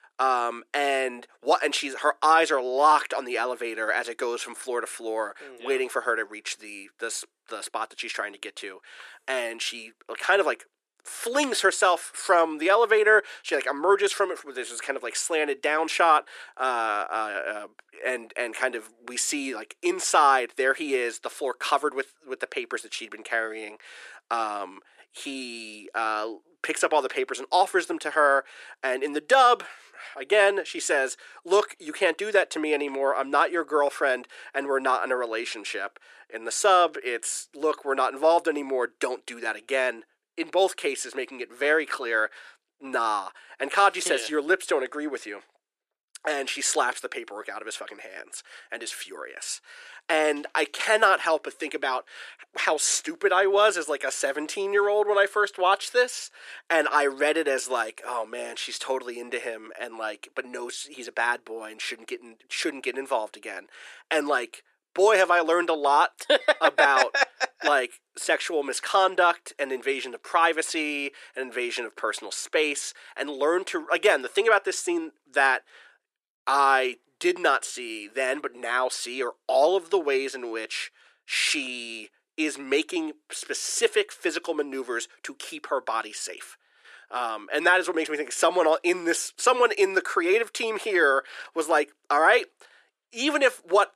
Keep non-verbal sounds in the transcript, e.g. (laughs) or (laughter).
um and what and she's her eyes are locked on the elevator as it goes from floor to floor mm-hmm. waiting for her to reach the the the spot that she's trying to get to and she kind of like flings herself from the elevator she like emerges from it with this kind of like slanted down shot uh uh and and kind of we see like inside there he is the floor covered with with the papers that she'd been carrying um he uh, picks up all the papers and offers them to her. And in the dub, again, she says, Look, you can't do that to me anymore. I'm not your girlfriend, and we're not in a relationship. In the sub, it's, Look, we're not involved anymore. Don't do that again. In both cases, making it very clear, nah. And Kaji says, (laughs) Your lips don't agree with you. And she slaps the paperwork out of his fucking hands and is furious. And I cannot help but think about how stupid I was as like a seventeen year old when I first watched this, and I read it as like, oh man, she's totally into him, and like, but knows he's a bad boy and shouldn't get in, shouldn't get involved again. And like, boy, have I learned a lot about (laughs) like sexual misconduct and invasion of privacy, and invasion of personal space, and learn to again the thing about this scene that. I did not see then but now see are all of the ways in which she is making specific physical maneuvers to keep her body safe. Um, and that is what makes me think someone in this someone in the creative team here was like, all right, even if what